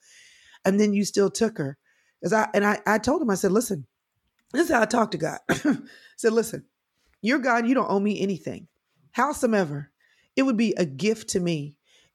and then you still took her because I and I, I told him I said listen this is how I talked to God I said listen your god you don't owe me anything howsomever it would be a gift to me